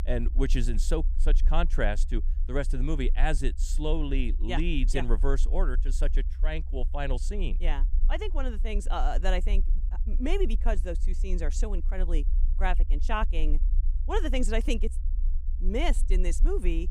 and which is in so such contrast to the rest of the movie as it slowly yeah. leads yeah. in reverse order to such a tranquil final scene yeah i think one of the things uh, that i think maybe because those two scenes are so incredibly graphic and shocking one of the things that i think it's missed in this movie